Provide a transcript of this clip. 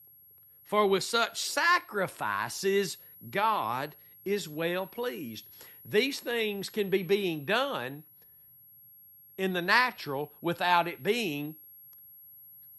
For with such sacrifices, God is well pleased. These things can be being done in the natural without it being